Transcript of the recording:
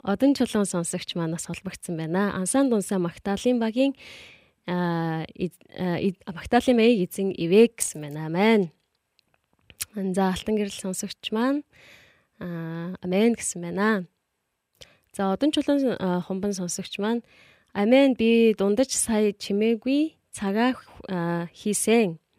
одон чулуун сонсогч манас холбогдсон байна. Ансан дунсаа Магдалины багийн аа багдалины эзэн ивэг гэсэн байна. Амен. За, алтан гэрэл сонсогч мана аа амен гэсэн байна. За, одон чулуун хွန်бан сонсогч мана амен би дундаж сая чимээгүй цагаан хисенг